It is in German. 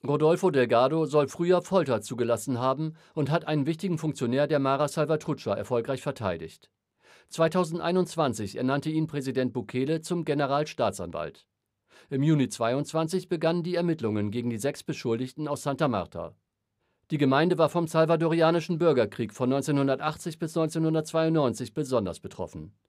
Rodolfo Delgado soll früher Folter zugelassen haben und hat einen wichtigen Funktionär der Mara Salvatrucha erfolgreich verteidigt. 2021 ernannte ihn Präsident Bukele zum Generalstaatsanwalt. Im Juni 22 begannen die Ermittlungen gegen die sechs Beschuldigten aus Santa Marta. Die Gemeinde war vom Salvadorianischen Bürgerkrieg von 1980 bis 1992 besonders betroffen.